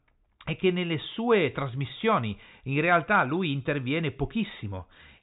è che nelle sue trasmissioni in realtà lui interviene pochissimo.